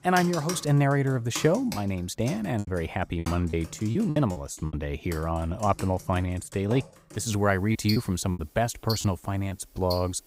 And I'm your host and narrator of the show. My name's Dan, and a very happy Monday to you, Minimalist Monday, here on Optimal Finance Daily. This is where I read to you from some of the best personal finance blogs